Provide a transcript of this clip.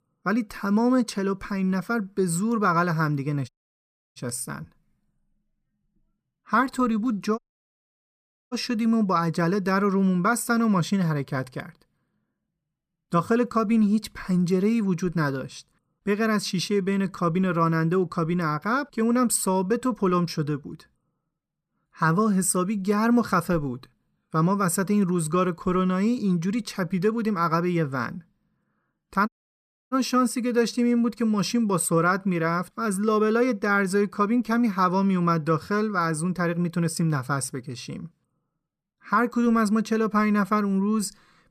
ولی تمام 45 نفر به زور بغل همدیگه نشستن. هر طوری بود جا شدیم و با عجله در و رومون بستن و ماشین حرکت کرد. داخل کابین هیچ پنجره‌ای وجود نداشت. بغیر از شیشه بین کابین راننده و کابین عقب که اونم ثابت و پلم شده بود. هوا حسابی گرم و خفه بود و ما وسط این روزگار کرونایی اینجوری چپیده بودیم عقب یه ون، تنها شانسی که داشتیم این بود که ماشین با سرعت میرفت و از لابلای درزای کابین کمی هوا می اومد داخل و از اون طریق میتونستیم نفس بکشیم. هر کدوم از ما 45 نفر اون روز